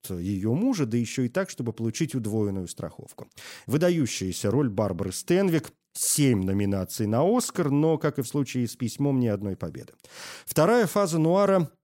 ее мужа, да еще и так, чтобы получить удвоенную страховку. Выдающаяся роль Барбары Стенвик – Семь номинаций на «Оскар», но, как и в случае с письмом, ни одной победы. Вторая фаза «Нуара»